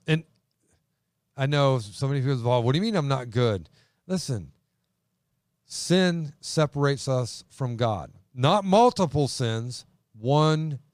And I know somebody feels involved. What do you mean I'm not good? Listen, sin separates us from God. Not multiple sins, one